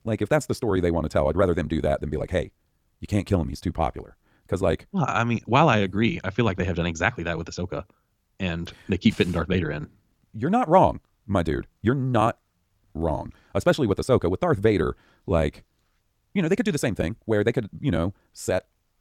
Like, if that's the story they want to tell, I'd rather them do that than be like, hey, you can't kill him. He's too popular. Cause, like, well, I mean, while I agree, I feel like they have done exactly that with Ahsoka and they keep fitting Darth Vader in. You're not wrong, my dude. You're not wrong. Especially with Ahsoka. With Darth Vader, like, you know they could do the same thing where they could you know set